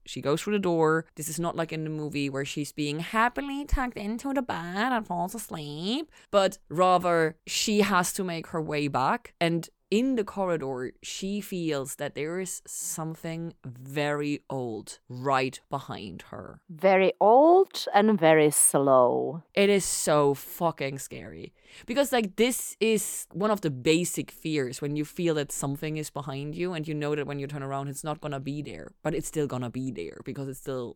She goes through the door. This is not like in the movie where she's being happily tucked into the bed and falls asleep, but rather she has to make her way back. And in the corridor, she feels that there is something very old right behind her. Very old and very slow. It is so fucking scary. Because like this is one of the basic fears when you feel that something is behind you and you know that when you turn around it's not going to be there but it's still going to be there because it's still